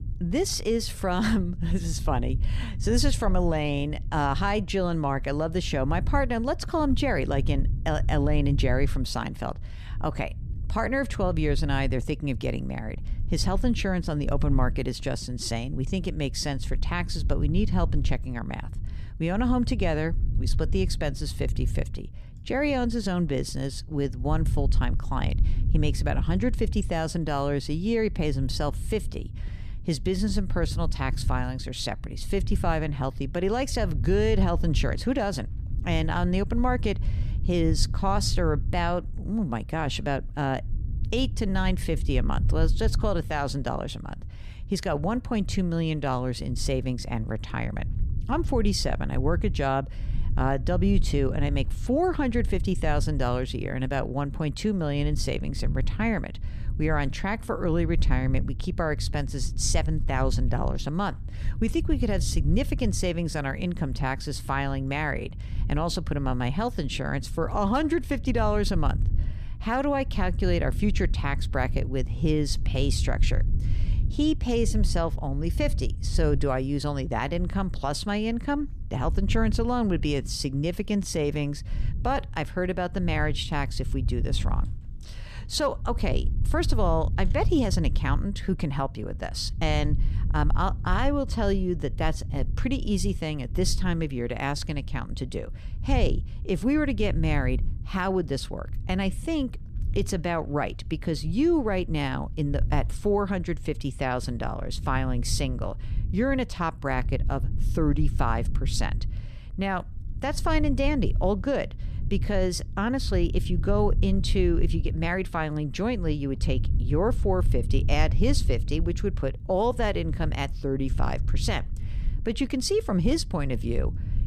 this is from this is funny so this is from elaine uh, hi jill and mark i love the show my partner and let's call him jerry like in L- elaine and jerry from seinfeld okay partner of 12 years and i they're thinking of getting married his health insurance on the open market is just insane we think it makes sense for taxes but we need help in checking our math we own a home together we split the expenses 50-50 jerry owns his own business with one full-time client he makes about $150000 a year he pays himself 50 his business and personal tax filings are separate. He's 55 and healthy, but he likes to have good health insurance. Who doesn't? And on the open market, his costs are about oh my gosh, about uh, eight to nine fifty a month. Let's just call it a thousand dollars a month. He's got one point two million dollars in savings and retirement. I'm 47. I work a job. Uh, w 2, and I make $450,000 a year and about $1.2 million in savings in retirement. We are on track for early retirement. We keep our expenses at $7,000 a month. We think we could have significant savings on our income taxes filing married and also put them on my health insurance for $150 a month. How do I calculate our future tax bracket with his pay structure? He pays himself only 50. So, do I use only that income plus my income? The health insurance alone would be a significant savings, but I've heard about the marriage tax if we do this wrong. So, okay, first of all, I bet he has an accountant who can help you with this. And um, I'll, I will tell you that that's a pretty easy thing at this time of year to ask an accountant to do. Hey, if we were to get married, how would this work? And I think it's about right because you right now in the at $450,000 filing single you're in a top bracket of 35%. Now, that's fine and dandy, all good, because honestly, if you go into if you get married filing jointly, you would take your 450 add his 50 which would put all that income at 35%. But you can see from his point of view,